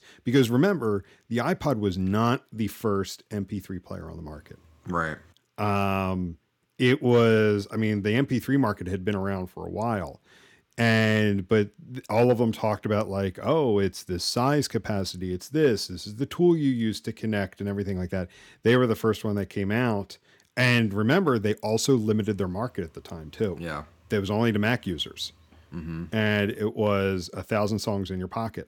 because remember the iPod was not the first MP3 player on the market. Right. Um it was, I mean, the MP3 market had been around for a while, and but all of them talked about like, oh, it's this size capacity, it's this. This is the tool you use to connect and everything like that. They were the first one that came out, and remember, they also limited their market at the time too. Yeah, it was only to Mac users, mm-hmm. and it was a thousand songs in your